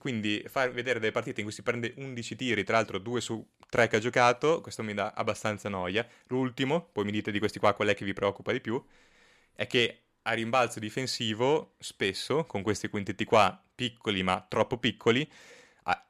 quindi, far vedere delle partite in cui si prende 11 tiri, tra l'altro due su 3 che ha giocato, questo mi dà abbastanza noia. L'ultimo, poi mi dite di questi qua qual è che vi preoccupa di più, è che... A rimbalzo difensivo spesso con questi quintetti qua piccoli ma troppo piccoli